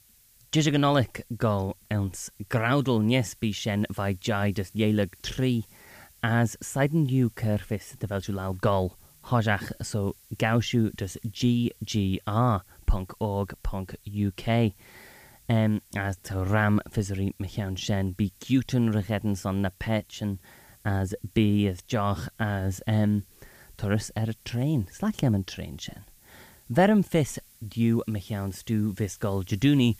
gisigenolik gal ons graudel nies bischen wij jij tree, als seiden jullie kerfis de welzulal Gol. Hojach, so gaushu dus GGR G Punk org punk UK M as to Ram Fizer Mechanchen Bikutun Regadens on the Petchen as B as Joch as M Toris Er train slachem train shen fis du Mechan stu viskol J Duni